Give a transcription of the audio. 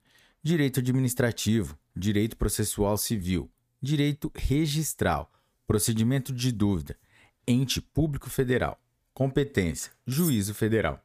Direito administrativo, direito processual civil, direito registral, procedimento de dúvida, ente público federal, competência, juízo federal.